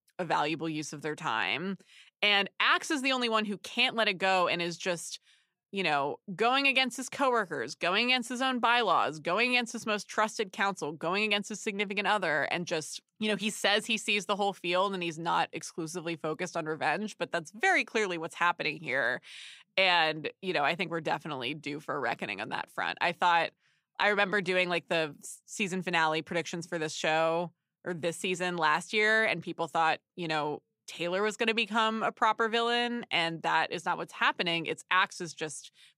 a valuable use of their time. And Axe is the only one who can't let it go and is just. You know, going against his coworkers, going against his own bylaws, going against his most trusted counsel, going against his significant other. And just, you know, he says he sees the whole field and he's not exclusively focused on revenge, but that's very clearly what's happening here. And, you know, I think we're definitely due for a reckoning on that front. I thought, I remember doing like the season finale predictions for this show or this season last year, and people thought, you know, Taylor was going to become a proper villain, and that is not what's happening. It's Axe is just